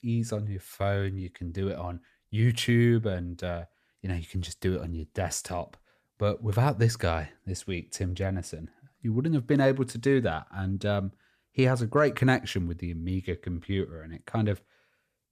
ease on your phone you can do it on youtube and uh, you know you can just do it on your desktop but without this guy this week tim jennison you wouldn't have been able to do that and um, he has a great connection with the amiga computer and it kind of he